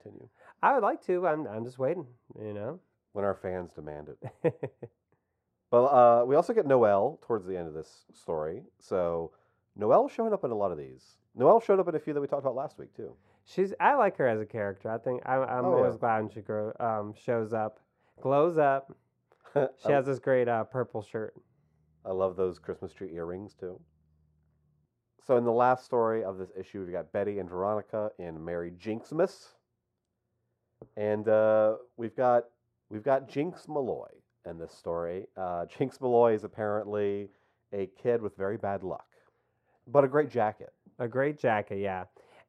i would like to i'm, I'm just waiting you know when our fans demand it Well, uh we also get noel towards the end of this story so Noelle's showing up in a lot of these. Noelle showed up in a few that we talked about last week too. She's I like her as a character. I think I'm, I'm oh, always yeah. glad when she grow, um, shows up, glows up. she has this great uh, purple shirt. I love those Christmas tree earrings too. So in the last story of this issue, we've got Betty and Veronica in Mary Jinxmas, and have uh, we've got we've got Jinx Malloy in this story. Uh, Jinx Malloy is apparently a kid with very bad luck. But a great jacket, a great jacket, yeah.